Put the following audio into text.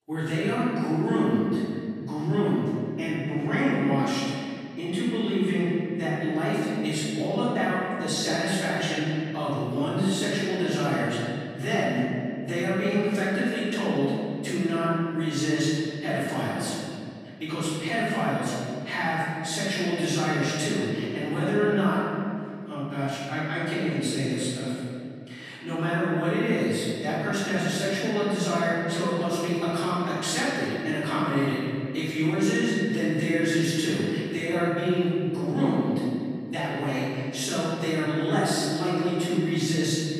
where they are groomed groomed and brainwashed into believing that life is all about the satisfaction of one's sexual desires, then they are being effectively told to not resist pedophiles because pedophiles have sexual desires too. And whether or not, oh gosh, I, I can't even say this stuff, no matter what it is, that person has a sexual desire, so it must be accom- accepted and accommodated. If yours is, then theirs is too. They are being groomed that way, so they are less likely to resist